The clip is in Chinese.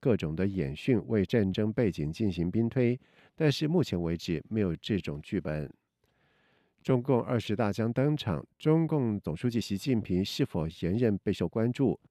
各种的演训，为战争背景进行兵推，但是目前为止没有这种剧本。中共二十大将登场，中共总书记习近平是否连任备受关注